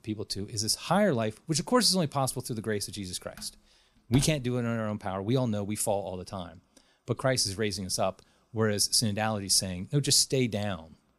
people to is this higher life which of course is only possible through the grace of Jesus Christ we can't do it on our own power we all know we fall all the time but christ is raising us up whereas synodality is saying no just stay down